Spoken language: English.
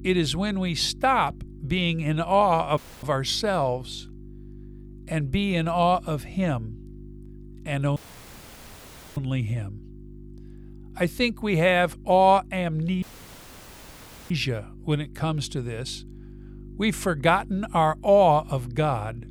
it is when we stop being in awe of ourselves and be in awe of Him and only Him. I think we have awe amnesia when it comes to this. We've forgotten our awe of God